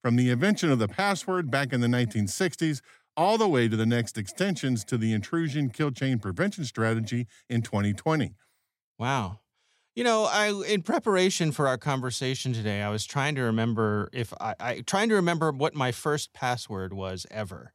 From the invention of the password back in the 1960s, all the way to the next extensions to the intrusion kill chain prevention strategy in 2020. Wow! You know, I, in preparation for our conversation today, I was trying to remember if I, I trying to remember what my first password was ever,